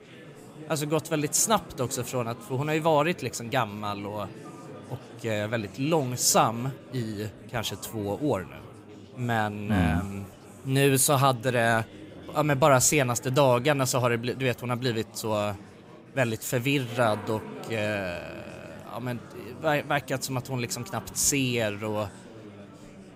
alltså, gått väldigt snabbt också från att, för hon har ju varit liksom gammal och, och väldigt långsam i kanske två år nu. Men mm. äm, nu så hade det, ja men bara senaste dagarna så har det, blivit, du vet hon har blivit så väldigt förvirrad och eh, ja men ver- verkat som att hon liksom knappt ser och